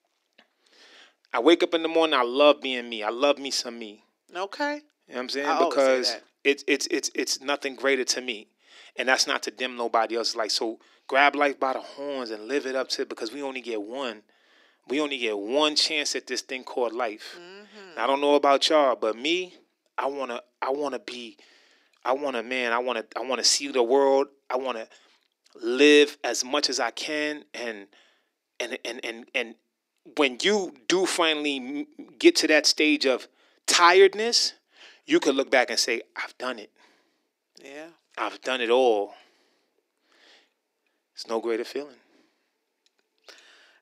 I wake up in the morning I love being me I love me some me okay you know what i'm saying I'll because say that. it's it's it's it's nothing greater to me and that's not to dim nobody else's life so grab life by the horns and live it up to it because we only get one we only get one chance at this thing called life mm-hmm. I don't know about y'all but me i wanna i wanna be i wanna man i wanna i wanna see the world i wanna live as much as i can and and and and, and when you do finally m- get to that stage of tiredness you can look back and say i've done it yeah i've done it all it's no greater feeling